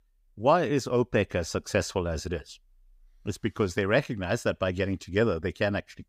why is OPEC as successful as it is? It's because they recognize that by getting together, they can actually